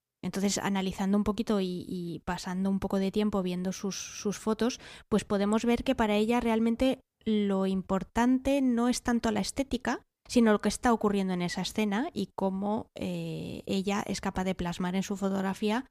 Entonces, analizando un poquito y, y pasando un poco de tiempo viendo sus, sus fotos, pues podemos ver que para ella realmente lo importante no es tanto la estética, sino lo que está ocurriendo en esa escena y cómo eh, ella es capaz de plasmar en su fotografía